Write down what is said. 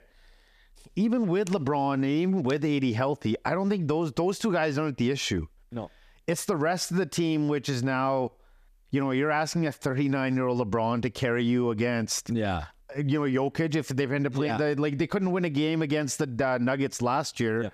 even with lebron even with 80 healthy i don't think those those two guys aren't the issue it's the rest of the team which is now, you know, you're asking a 39 year old LeBron to carry you against, yeah, you know, Jokic. If they have ended up playing, yeah. they, like they couldn't win a game against the uh, Nuggets last year, yeah.